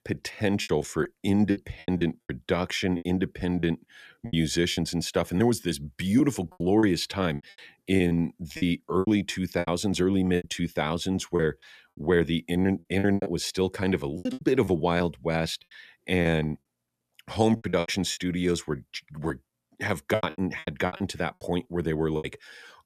potential for independent production independent musicians and stuff and there was this beautiful glorious time in the early 2000s early mid 2000s where where the internet was still kind of a little bit of a wild west and home production studios were were have gotten had gotten to that point where they were like